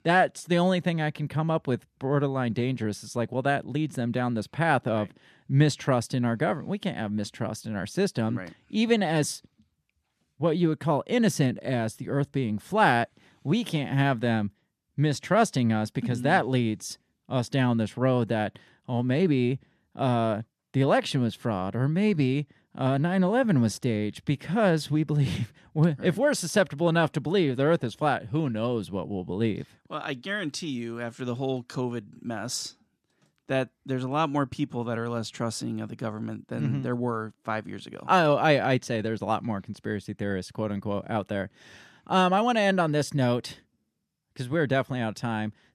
that's the only thing I can come up with, borderline dangerous. It's like, well, that leads them down this path of right. mistrust in our government. We can't have mistrust in our system. Right. Even as what you would call innocent as the earth being flat, we can't have them mistrusting us because that leads us down this road that, oh, maybe uh, the election was fraud or maybe. 9 uh, 11 was staged because we believe we're, right. if we're susceptible enough to believe the earth is flat, who knows what we'll believe? Well, I guarantee you, after the whole COVID mess, that there's a lot more people that are less trusting of the government than mm-hmm. there were five years ago. Oh, I'd say there's a lot more conspiracy theorists, quote unquote, out there. Um, I want to end on this note because we're definitely out of time.